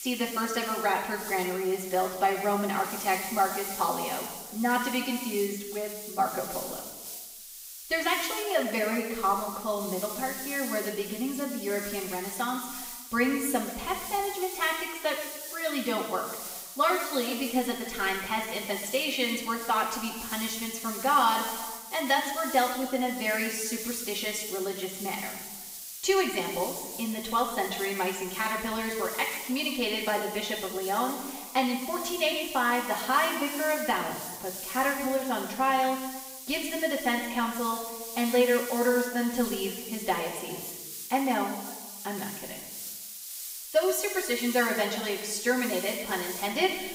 the first ever rat proof granary is built by Roman architect Marcus Pollio, not to be confused with Marco Polo. There's actually a very comical middle part here where the beginnings of the European Renaissance bring some pest management tactics that really don't work, largely because at the time pest infestations were thought to be punishments from God and thus were dealt with in a very superstitious religious manner. Two examples in the 12th century, mice and caterpillars were excommunicated by the Bishop of Lyon, and in 1485, the High Vicar of Valence puts caterpillars on trial. Gives them a defense counsel and later orders them to leave his diocese. And no, I'm not kidding. Those superstitions are eventually exterminated, pun intended,